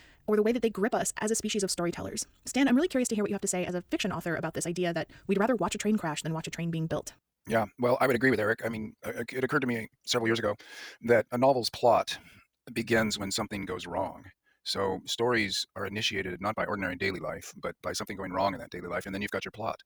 or the way that they grip us as a species of storytellers. Stan, I'm really curious to hear what you have to say as a fiction author about this idea that we'd rather watch a train crash than watch a train being built. Yeah, well, I would agree with Eric. I mean, it occurred to me several years ago that a novel's plot begins when something goes wrong. So stories are initiated not by ordinary daily life, but by something going wrong in that daily life. And then you've got your plot.